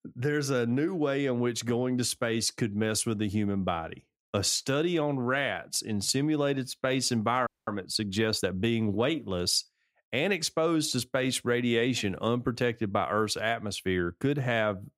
there's a new way in which going to space could mess with the human body. A study on rats in simulated space environments suggests that being weightless and exposed to space radiation, unprotected by Earth's atmosphere, could have